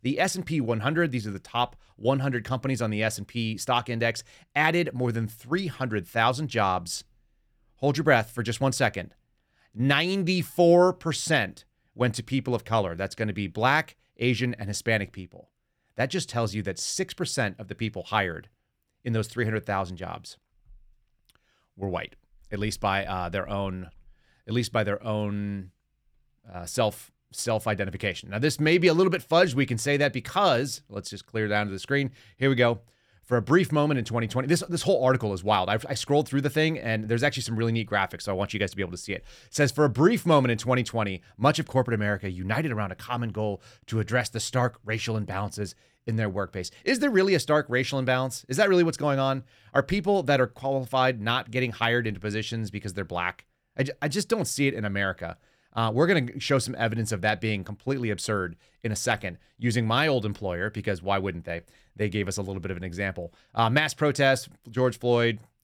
the S&P 100, these are the top 100 companies on the S&P stock index, added more than 300,000 jobs. Hold your breath for just 1 second. 94% went to people of color. That's going to be black, Asian and Hispanic people. That just tells you that 6% of the people hired in those 300,000 jobs were white at least by uh, their own at least by their own uh self self-identification now this may be a little bit fudged we can say that because let's just clear down to the screen here we go for a brief moment in 2020 this this whole article is wild I've, i scrolled through the thing and there's actually some really neat graphics so i want you guys to be able to see it, it says for a brief moment in 2020 much of corporate america united around a common goal to address the stark racial imbalances in their workplace is there really a stark racial imbalance is that really what's going on are people that are qualified not getting hired into positions because they're black i just don't see it in america uh, we're going to show some evidence of that being completely absurd in a second using my old employer because why wouldn't they they gave us a little bit of an example uh, mass protest george floyd